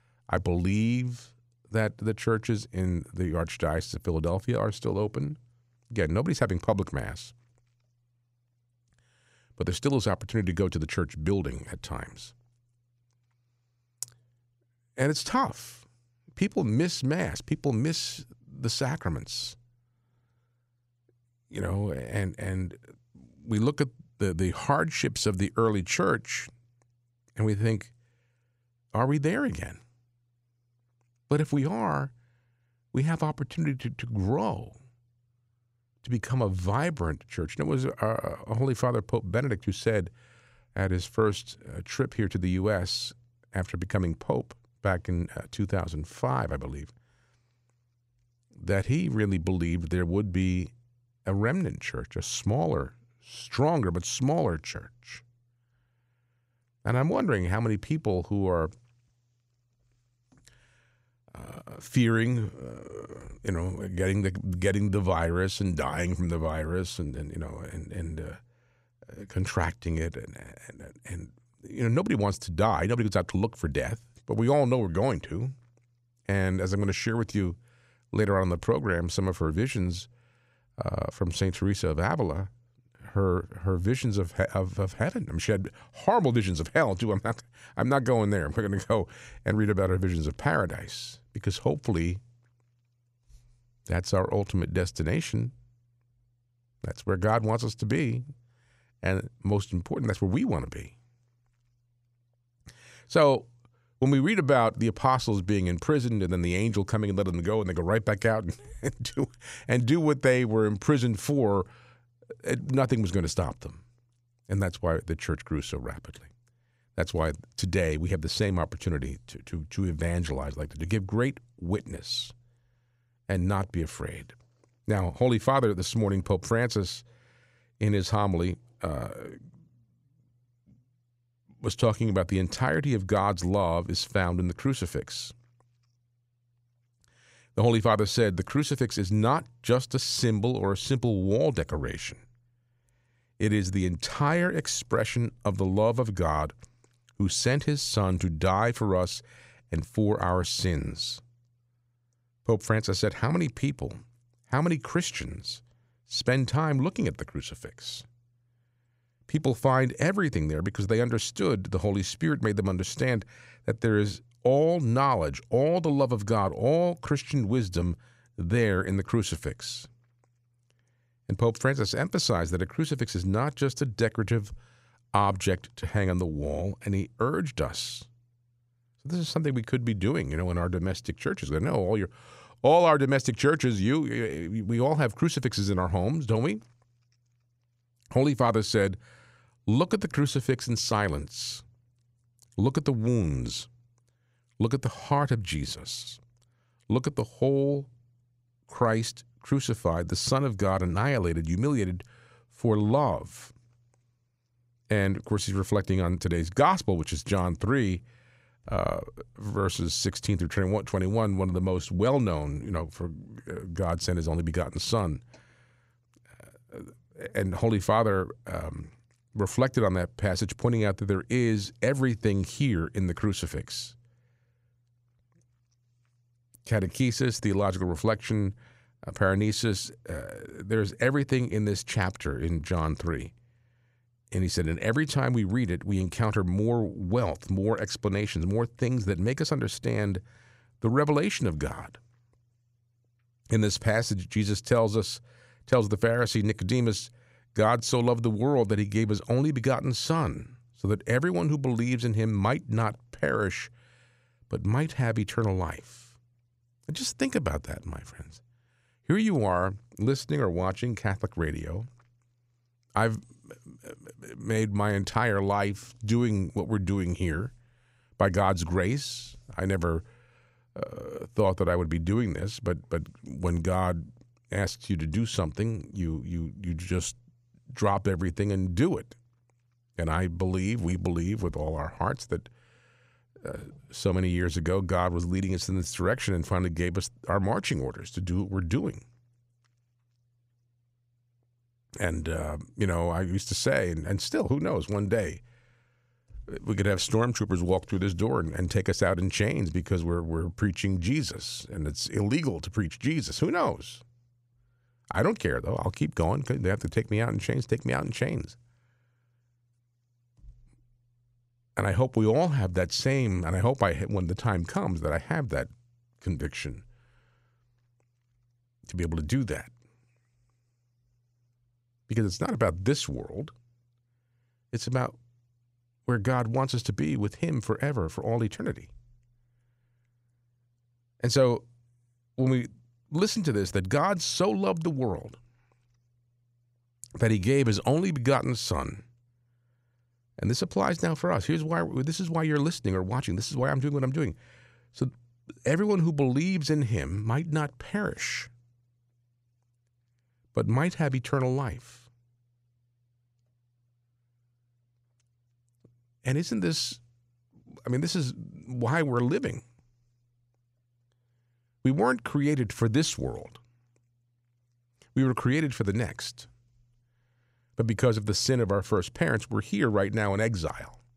I believe— that the churches in the archdiocese of philadelphia are still open. again, nobody's having public mass. but there's still this opportunity to go to the church building at times. and it's tough. people miss mass. people miss the sacraments. you know, and, and we look at the, the hardships of the early church, and we think, are we there again? But if we are, we have opportunity to, to grow, to become a vibrant church. And it was a Holy Father, Pope Benedict, who said at his first trip here to the U.S. after becoming Pope back in 2005, I believe, that he really believed there would be a remnant church, a smaller, stronger, but smaller church. And I'm wondering how many people who are. Uh, fearing, uh, you know, getting the, getting the virus and dying from the virus and, and you know, and, and uh, contracting it. And, and, and, you know, nobody wants to die. Nobody goes out to look for death, but we all know we're going to. And as I'm going to share with you later on in the program, some of her visions uh, from St. Teresa of Avila. Her her visions of of, of heaven. I mean, she had horrible visions of hell. too. I'm not I'm not going there. We're going to go and read about her visions of paradise because hopefully that's our ultimate destination. That's where God wants us to be, and most important, that's where we want to be. So when we read about the apostles being imprisoned and then the angel coming and letting them go and they go right back out and and do, and do what they were imprisoned for nothing was going to stop them and that's why the church grew so rapidly that's why today we have the same opportunity to, to, to evangelize like to give great witness and not be afraid now holy father this morning pope francis in his homily uh, was talking about the entirety of god's love is found in the crucifix the Holy Father said, The crucifix is not just a symbol or a simple wall decoration. It is the entire expression of the love of God who sent his Son to die for us and for our sins. Pope Francis said, How many people, how many Christians spend time looking at the crucifix? People find everything there because they understood, the Holy Spirit made them understand that there is all knowledge, all the love of god, all christian wisdom there in the crucifix. and pope francis emphasized that a crucifix is not just a decorative object to hang on the wall, and he urged us, so this is something we could be doing, you know, in our domestic churches, i know all your, all our domestic churches, you, we all have crucifixes in our homes, don't we? holy father said, look at the crucifix in silence. look at the wounds. Look at the heart of Jesus. Look at the whole Christ crucified, the Son of God annihilated, humiliated for love. And of course, he's reflecting on today's gospel, which is John 3, uh, verses 16 through 21, one of the most well known, you know, for God sent his only begotten Son. Uh, and Holy Father um, reflected on that passage, pointing out that there is everything here in the crucifix catechesis, theological reflection, uh, paranesis, uh, there's everything in this chapter in John 3. And he said, and every time we read it, we encounter more wealth, more explanations, more things that make us understand the revelation of God. In this passage, Jesus tells us, tells the Pharisee Nicodemus, God so loved the world that he gave his only begotten son so that everyone who believes in him might not perish but might have eternal life just think about that my friends here you are listening or watching Catholic radio i've made my entire life doing what we're doing here by god's grace i never uh, thought that i would be doing this but but when god asks you to do something you you you just drop everything and do it and i believe we believe with all our hearts that uh, so many years ago God was leading us in this direction and finally gave us our marching orders to do what we're doing and uh, you know I used to say and, and still who knows one day we could have stormtroopers walk through this door and, and take us out in chains because we're we're preaching Jesus and it's illegal to preach Jesus who knows I don't care though I'll keep going they have to take me out in chains take me out in chains And I hope we all have that same, and I hope I, when the time comes that I have that conviction to be able to do that. Because it's not about this world, it's about where God wants us to be with Him forever, for all eternity. And so when we listen to this, that God so loved the world that He gave His only begotten Son and this applies now for us. Here's why this is why you're listening or watching. This is why I'm doing what I'm doing. So everyone who believes in him might not perish but might have eternal life. And isn't this I mean this is why we're living. We weren't created for this world. We were created for the next. But because of the sin of our first parents, we're here right now in exile.